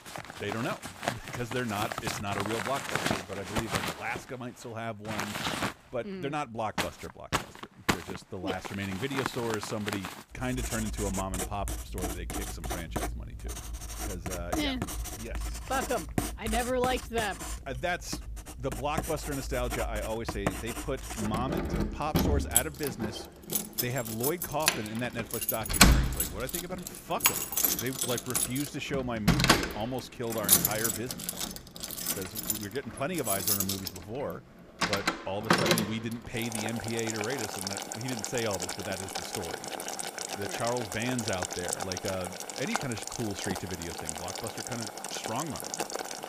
they don't know because they're not it's not a real blockbuster but i believe like alaska might still have one but mm. they're not blockbuster blockbuster they're just the last yeah. remaining video stores. somebody kind of turned into a mom and pop store that they kick some franchise money to cuz uh mm. yeah yes fuck them i never liked them uh, that's the blockbuster nostalgia i always say they put mom and t- pop stores out of business they have lloyd coffin in that netflix documentary He's like what i think about him fuck him they like refused to show my movie. They almost killed our entire business model because we were getting plenty of eyes on our movies before, but all of a sudden we didn't pay the MPA to rate us. And that, he didn't say all this, but that is the story. The right. Charles Bands out there, like uh, any kind of cool straight to video thing, Blockbuster kind of strong armed.